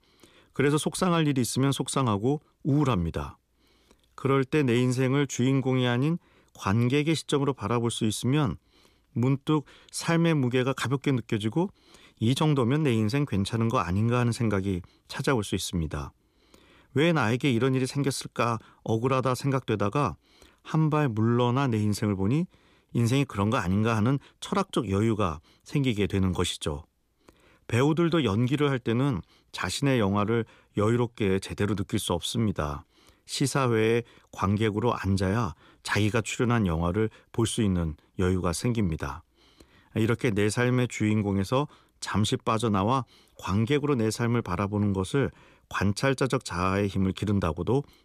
그래서 속상할 일이 있으면 속상하고 우울합니다. 그럴 때내 인생을 주인공이 아닌 관객의 시점으로 바라볼 수 있으면 문득 삶의 무게가 가볍게 느껴지고 이 정도면 내 인생 괜찮은 거 아닌가 하는 생각이 찾아올 수 있습니다. 왜 나에게 이런 일이 생겼을까 억울하다 생각되다가 한발 물러나 내 인생을 보니 인생이 그런 거 아닌가 하는 철학적 여유가 생기게 되는 것이죠. 배우들도 연기를 할 때는 자신의 영화를 여유롭게 제대로 느낄 수 없습니다. 시사회에 관객으로 앉아야 자기가 출연한 영화를 볼수 있는 여유가 생깁니다. 이렇게 내 삶의 주인공에서 잠시 빠져나와 관객으로 내 삶을 바라보는 것을 관찰자적 자아의 힘을 기른다고도